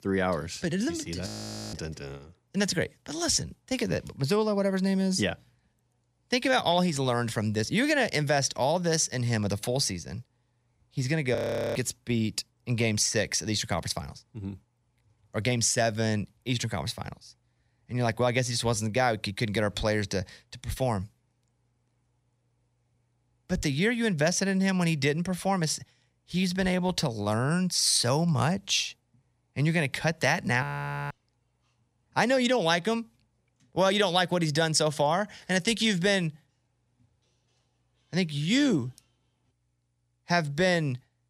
three hours. But you see that? That. Dun, dun, dun. and that's great. But listen, think of that, Missoula, whatever his name is. Yeah. Think about all he's learned from this. You're gonna invest all this in him of the full season. He's gonna go. gets beat. In game six of the Eastern Conference Finals. Mm-hmm. Or game seven, Eastern Conference Finals. And you're like, well, I guess he just wasn't the guy we couldn't get our players to, to perform. But the year you invested in him when he didn't perform, he's been able to learn so much. And you're gonna cut that now? I know you don't like him. Well, you don't like what he's done so far. And I think you've been. I think you have been.